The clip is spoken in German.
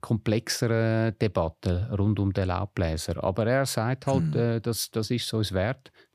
komplexeren Debatte rund um den Laubbläser, aber er sagt halt, mhm. äh, das dass ist so es Wert,